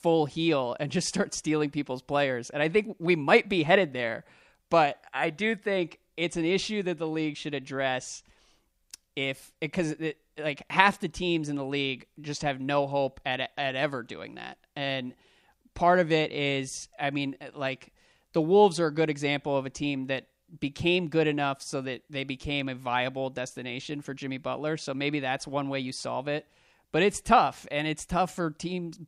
heel and just start stealing people's players and I think we might be headed there but I do think it's an issue that the league should address if because like half the teams in the league just have no hope at at ever doing that and part of it is I mean like the Wolves are a good example of a team that became good enough so that they became a viable destination for Jimmy Butler so maybe that's one way you solve it but it's tough and it's tough for teams